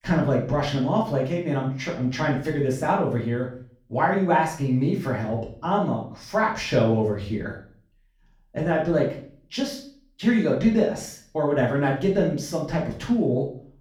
kind of like brushing them off, like, hey, man, I'm, tr- I'm trying to figure this out over here. Why are you asking me for help? I'm a crap show over here. And I'd be like, just here you go, do this or whatever. And I'd give them some type of tool